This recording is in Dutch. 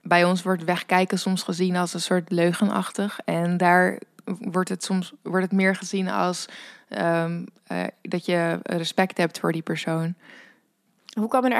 Bij ons wordt wegkijken soms gezien als een soort leugenachtig. En daar wordt het soms wordt het meer gezien als um, uh, dat je respect hebt voor die persoon. Hoe kwam je er